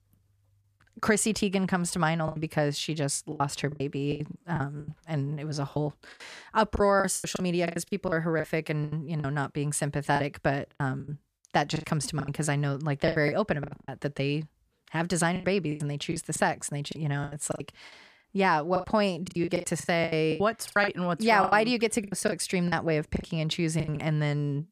Chrissy Teigen comes to mind only because she just lost her baby um, and it was a whole uproar on social media cuz people are horrific and you know not being sympathetic but um, that just comes to mind cuz I know like they're very open about that that they have designer babies and they choose the sex and they you know and it's like yeah at what point do you get to say what's right and what's yeah, wrong yeah why do you get to go so extreme that way of picking and choosing and then